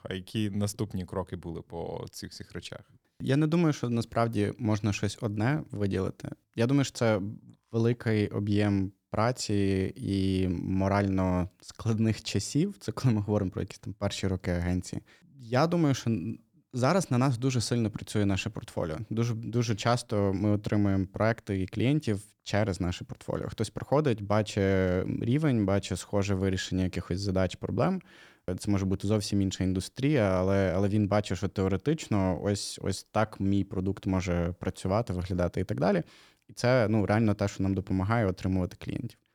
а які наступні кроки були по цих всіх речах. Я не думаю, що насправді можна щось одне виділити. Я думаю, що це великий об'єм праці і морально складних часів, це коли ми говоримо про якісь там перші роки агенції. Я думаю, що. Зараз на нас дуже сильно працює наше портфоліо. Дуже дуже часто ми отримуємо проекти і клієнтів через наше портфоліо. Хтось приходить, бачить рівень, бачить схоже вирішення якихось задач, проблем. Це може бути зовсім інша індустрія, але, але він бачить, що теоретично ось ось так мій продукт може працювати, виглядати і так далі. І це ну, реально те, що нам допомагає отримувати клієнтів.